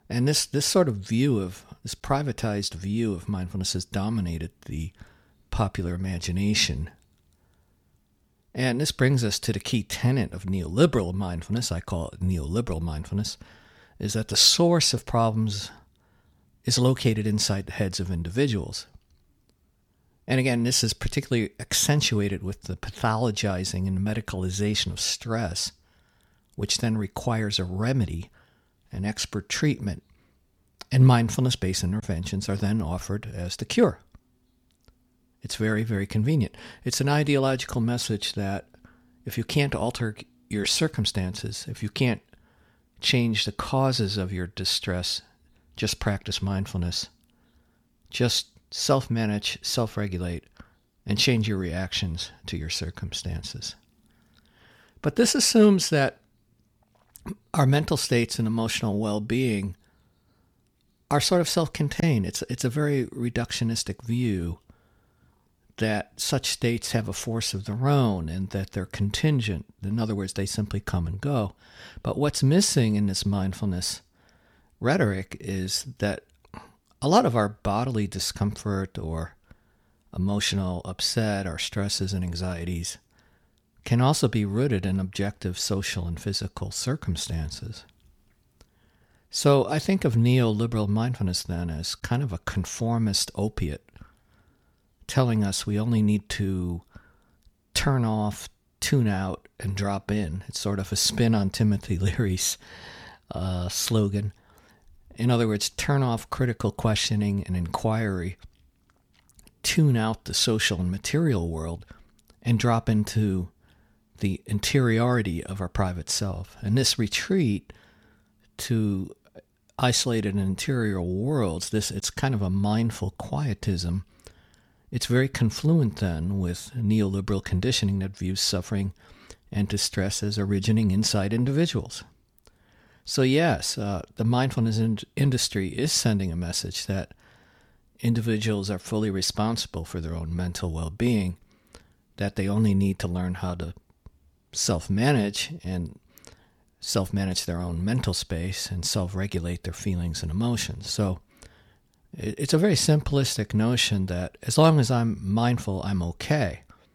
And this, this sort of view of, this privatized view of mindfulness has dominated the popular imagination. And this brings us to the key tenet of neoliberal mindfulness, I call it neoliberal mindfulness, is that the source of problems is located inside the heads of individuals and again this is particularly accentuated with the pathologizing and medicalization of stress which then requires a remedy an expert treatment and mindfulness-based interventions are then offered as the cure it's very very convenient it's an ideological message that if you can't alter your circumstances if you can't change the causes of your distress just practice mindfulness just Self manage, self regulate, and change your reactions to your circumstances. But this assumes that our mental states and emotional well being are sort of self contained. It's, it's a very reductionistic view that such states have a force of their own and that they're contingent. In other words, they simply come and go. But what's missing in this mindfulness rhetoric is that a lot of our bodily discomfort or emotional upset or stresses and anxieties can also be rooted in objective social and physical circumstances so i think of neoliberal mindfulness then as kind of a conformist opiate telling us we only need to turn off tune out and drop in it's sort of a spin on timothy leary's uh, slogan in other words, turn off critical questioning and inquiry, tune out the social and material world, and drop into the interiority of our private self. And this retreat to isolated and interior worlds, this, it's kind of a mindful quietism. It's very confluent then with neoliberal conditioning that views suffering and distress as originating inside individuals. So, yes, uh, the mindfulness industry is sending a message that individuals are fully responsible for their own mental well being, that they only need to learn how to self manage and self manage their own mental space and self regulate their feelings and emotions. So, it's a very simplistic notion that as long as I'm mindful, I'm okay.